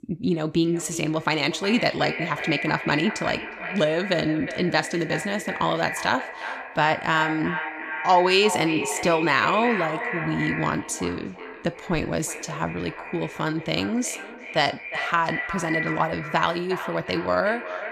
you know being sustainable financially that like we have to make enough money to like live and invest in the business and all of that stuff but um always and still now like we want to the point was to have really cool fun things that had presented a lot of value for what they were